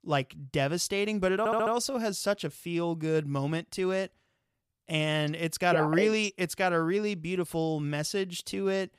like devastating, but it also has such a feel-good moment to it. And it's got, got a really, it. it's got a really beautiful message to it,